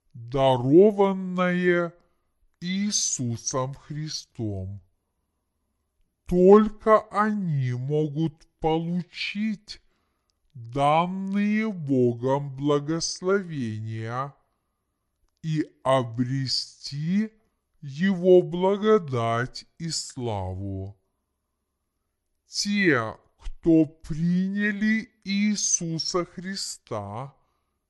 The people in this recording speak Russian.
дарованное Иисусом Христом. Только они могут получить данные Богом благословения и обрести Его благодать и славу. Те, кто приняли Иисуса Христа